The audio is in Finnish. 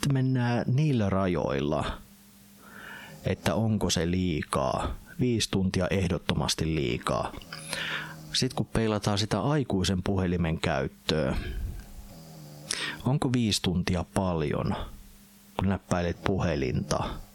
mennään niillä rajoilla, että onko se liikaa. Viisi tuntia ehdottomasti liikaa. Sitten kun peilataan sitä aikuisen puhelimen käyttöä, onko viisi tuntia paljon, kun näppäilet puhelinta.